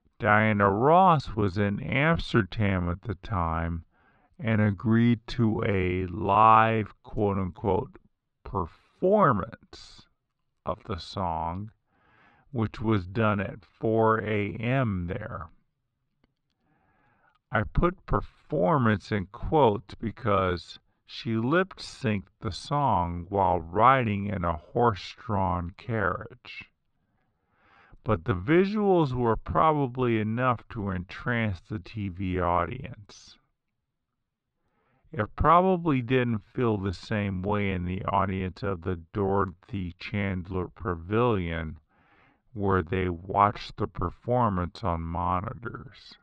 Diana Ross was in Amsterdam at the time and agreed to a live quote unquote performance of the song, which was done at 4 a.m. there. I put performance in quotes because she lip synced the song while riding in a horse drawn carriage. But the visuals were probably enough to entrance the TV audience. It probably didn't feel the same way in the audience of the Dorothy Chandler Pavilion, where they watched the performance on monitors.